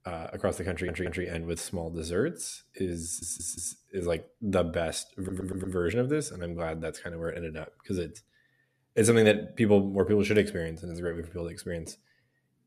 Uh, across the country, and with small desserts, is is like the best version of this, and I'm glad that's kind of where it ended up because it's it's something that people, more people, should experience, and it's a great way for people to experience